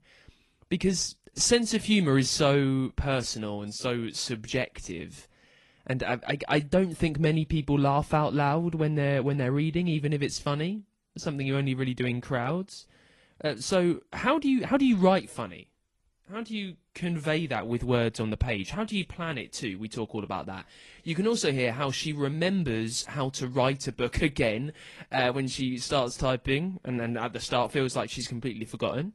because sense of humour is so personal and so subjective. And I, I I don't think many people laugh out loud when they when they're reading, even if it's funny something you're only really do in crowds uh, so how do you how do you write funny how do you convey that with words on the page how do you plan it too we talk all about that you can also hear how she remembers how to write a book again uh, when she starts typing and then at the start feels like she's completely forgotten